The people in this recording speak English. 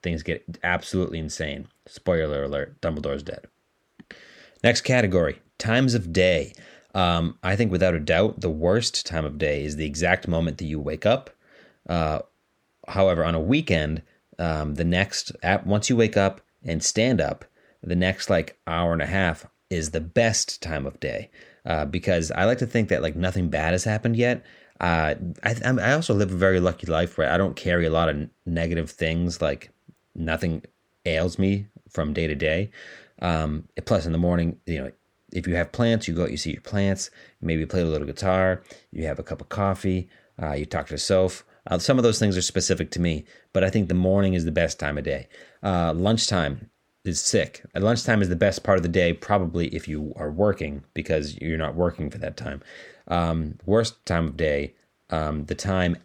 things get absolutely insane. Spoiler alert Dumbledore's dead. Next category, times of day. Um, I think without a doubt, the worst time of day is the exact moment that you wake up. Uh, however, on a weekend, um, the next, at, once you wake up and stand up, the next like hour and a half, is the best time of day uh, because I like to think that like nothing bad has happened yet. Uh, I, I also live a very lucky life where I don't carry a lot of negative things. Like nothing ails me from day to day. Um, plus, in the morning, you know, if you have plants, you go, out, you see your plants. Maybe play a little guitar. You have a cup of coffee. Uh, you talk to yourself. Uh, some of those things are specific to me, but I think the morning is the best time of day. Uh, lunchtime. Is sick. Lunchtime is the best part of the day, probably if you are working because you're not working for that time. Um, worst time of day: um, the time